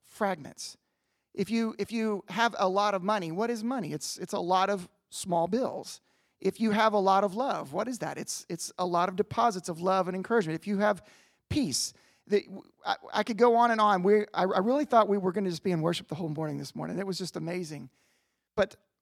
fragments if you if you have a lot of money what is money it's it's a lot of small bills if you have a lot of love what is that it's it's a lot of deposits of love and encouragement if you have peace that I could go on and on. We, I really thought we were going to just be in worship the whole morning this morning. It was just amazing, but